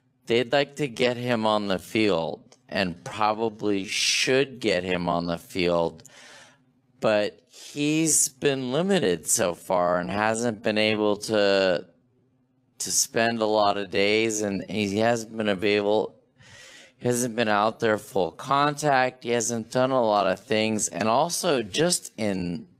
they'd like to get him on the field and probably should get him on the field, but he's been limited so far and hasn't been able to to spend a lot of days and he hasn't been able he hasn't been out there full contact, he hasn't done a lot of things and also just in